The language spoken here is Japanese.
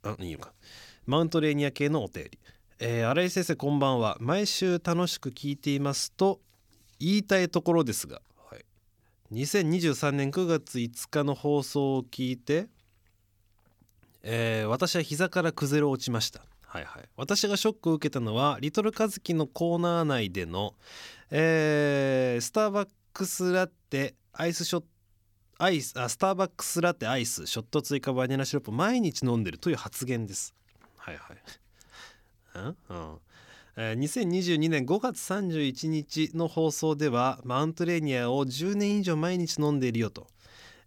ああいいのかマウントレーニア系のお便りえ荒、ー、井先生こんばんは毎週楽しく聞いていますと言いたいところですが、はい、2023年9月5日の放送を聞いて、えー、私は膝から崩れ落ちましたはいはい、私がショックを受けたのは「リトルカズキ」のコーナー内での「えー、スターバックスラテアイスショットスイバニラシロップ毎日飲んでる」という発言です。「2022年5月31日の放送ではマウントレーニアを10年以上毎日飲んでいるよと